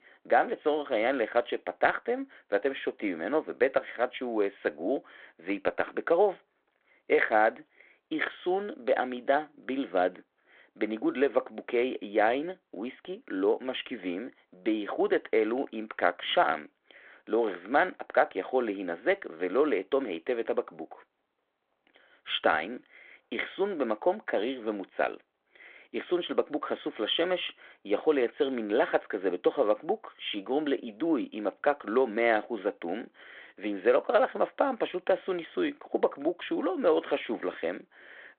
גם לצורך העניין לאחד שפתחתם ואתם שותים ממנו ובטח אחד שהוא סגור וייפתח בקרוב. אחד איחסון בעמידה בלבד, בניגוד לבקבוקי יין, וויסקי, לא משכיבים, בייחוד את אלו עם פקק שעם. לאורך זמן הפקק יכול להינזק ולא לאטום היטב את הבקבוק. שתיים, איחסון במקום קריר ומוצל. אחסון של בקבוק חשוף לשמש יכול לייצר מין לחץ כזה בתוך הבקבוק שיגרום לאידוי אם הפקק לא 100% אטום ואם זה לא קרה לכם אף פעם פשוט תעשו ניסוי, קחו בקבוק שהוא לא מאוד חשוב לכם